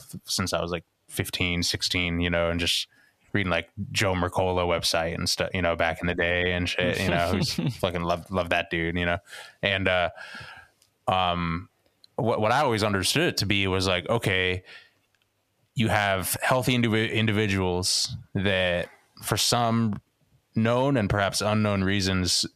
since i was like 15 16 you know and just reading like joe mercola website and stuff you know back in the day and shit you know who's fucking love love that dude you know and uh um what what i always understood it to be was like okay you have healthy indivi- individuals that for some Known and perhaps unknown reasons